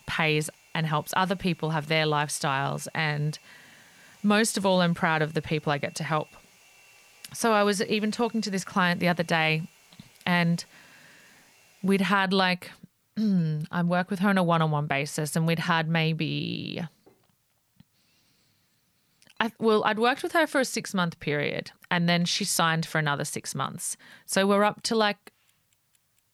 pays and helps other people have their lifestyles. And most of all, I'm proud of the people I get to help. So I was even talking to this client the other day and we'd had like I work with her on a one-on-one basis and we'd had maybe I well I'd worked with her for a 6-month period and then she signed for another 6 months. So we're up to like